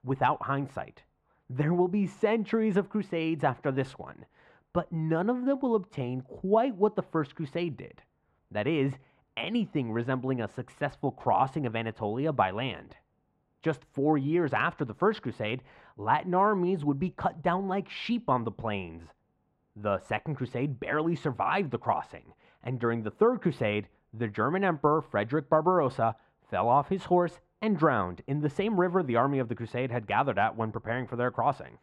without hindsight. There will be centuries of crusades after this one, but none of them will obtain quite what the First Crusade did. That is, anything resembling a successful crossing of Anatolia by land. Just four years after the First Crusade, Latin armies would be cut down like sheep on the plains. The Second Crusade barely survived the crossing, and during the Third Crusade, the German Emperor Frederick Barbarossa fell off his horse and drowned in the same river the army of the crusade had gathered at when preparing for their crossing.